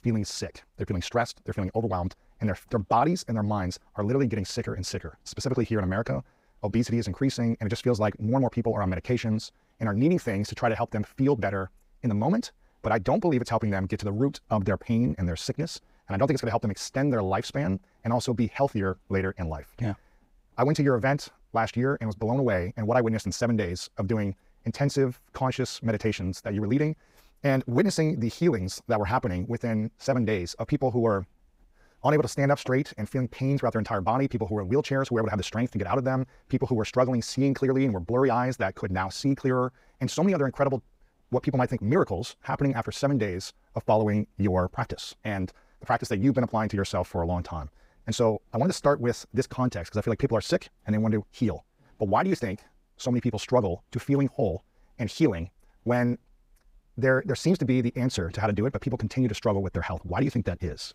feeling sick. They're feeling stressed, they're feeling overwhelmed, and their, their bodies and their minds are literally getting sicker and sicker. Specifically here in America, obesity is increasing, and it just feels like more and more people are on medications and are needing things to try to help them feel better in the moment. But I don't believe it's helping them get to the root of their pain and their sickness. And I don't think it's gonna help them extend their lifespan. And also be healthier later in life. Yeah. I went to your event last year and was blown away, and what I witnessed in seven days of doing intensive conscious meditations that you were leading and witnessing the healings that were happening within seven days of people who were. Unable to stand up straight and feeling pain throughout their entire body, people who were in wheelchairs who were able to have the strength to get out of them, people who were struggling seeing clearly and were blurry eyes that could now see clearer, and so many other incredible, what people might think miracles happening after seven days of following your practice and the practice that you've been applying to yourself for a long time. And so, I wanted to start with this context because I feel like people are sick and they want to heal. But why do you think so many people struggle to feeling whole and healing when there there seems to be the answer to how to do it, but people continue to struggle with their health? Why do you think that is?